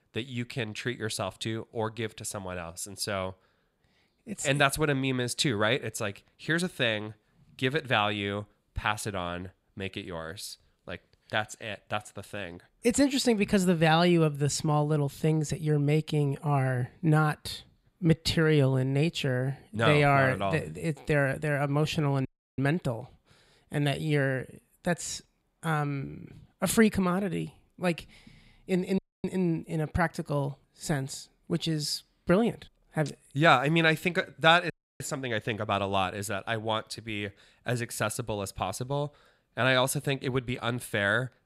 that you can treat yourself to or give to someone else and so it's and that's what a meme is too right it's like here's a thing give it value pass it on make it yours that's it. That's the thing. It's interesting because the value of the small little things that you're making are not material in nature. No, they are, not at all. They, it, they're, they're emotional and mental. And that you're that's um, a free commodity, like in, in, in, in a practical sense, which is brilliant. Have, yeah. I mean, I think that is something I think about a lot is that I want to be as accessible as possible. And I also think it would be unfair.